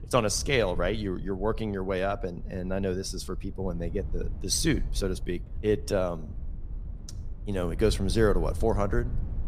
it's on a scale, right? You're, you're working your way up, and, and I know this is for people when they get the the suit, so to speak. It, um, you know, it goes from zero to what four hundred.